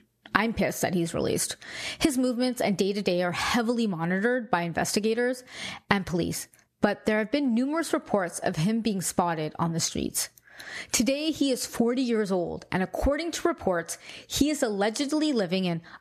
I'm pissed that he's released. His movements and day to day are heavily monitored by investigators and police, but there have been numerous reports of him being spotted on the streets. Today, he is 40 years old, and according to reports, he is allegedly living in